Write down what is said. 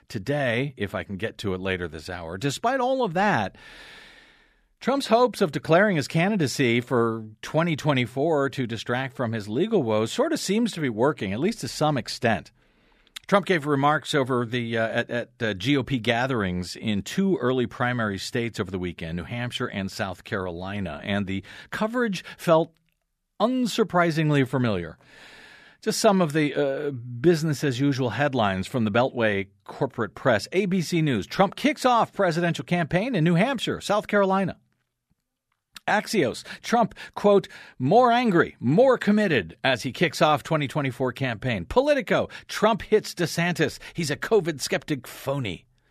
today, if I can get to it later this hour. Despite all of that, Trump's hopes of declaring his candidacy for 2024 to distract from his legal woes sort of seems to be working, at least to some extent. Trump gave remarks over the uh, at at uh, GOP gatherings in two early primary states over the weekend: New Hampshire and South Carolina. And the coverage felt unsurprisingly familiar. Just some of the uh, business as usual headlines from the Beltway corporate press: ABC News. Trump kicks off presidential campaign in New Hampshire, South Carolina. Axios, Trump quote more angry, more committed as he kicks off 2024 campaign. Politico, Trump hits DeSantis. He's a COVID skeptic phony.